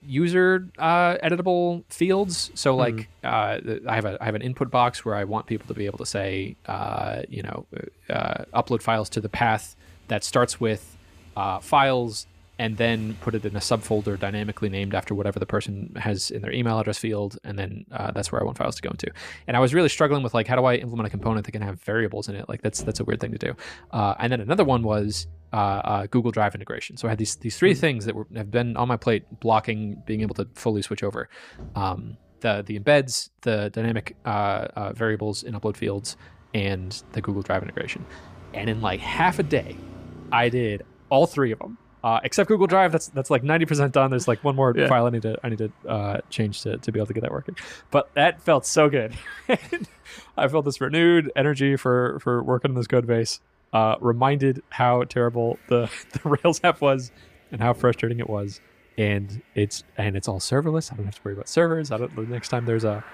user uh, editable fields. So, mm-hmm. like, uh, I have a I have an input box where I want people to be able to say, uh, you know, uh, upload files to the path that starts with uh, files. And then put it in a subfolder dynamically named after whatever the person has in their email address field, and then uh, that's where I want files to go into. And I was really struggling with like, how do I implement a component that can have variables in it? Like that's that's a weird thing to do. Uh, and then another one was uh, uh, Google Drive integration. So I had these these three mm. things that were, have been on my plate, blocking being able to fully switch over um, the the embeds, the dynamic uh, uh, variables in upload fields, and the Google Drive integration. And in like half a day, I did all three of them. Uh, except Google drive, that's that's like ninety percent done. There's like one more yeah. file I need to I need to uh, change to to be able to get that working. But that felt so good. and I felt this renewed energy for for working on this codebase Uh reminded how terrible the the rails app was and how frustrating it was. and it's and it's all serverless. I don't have to worry about servers. The next time there's a